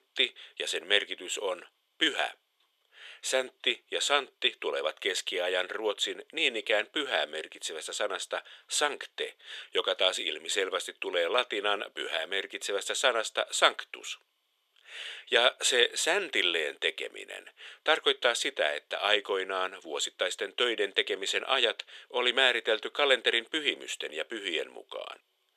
ja sen merkitys on pyhä. Säntti ja santti tulevat keskiajan Ruotsin niin ikään pyhää merkitsevästä sanasta sankte, joka taas ilmiselvästi tulee latinan pyhää merkitsevästä sanasta sanctus. Ja se säntilleen tekeminen tarkoittaa sitä, että aikoinaan vuosittaisten töiden tekemisen ajat oli määritelty kalenterin pyhimysten ja pyhien mukaan.